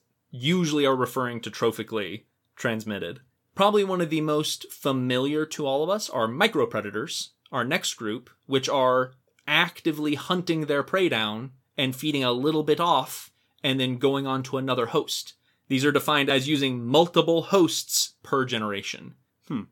usually are referring to trophically transmitted. Probably one of the most familiar to all of us are micropredators, our next group, which are actively hunting their prey down and feeding a little bit off and then going on to another host. These are defined as using multiple hosts per generation hmm.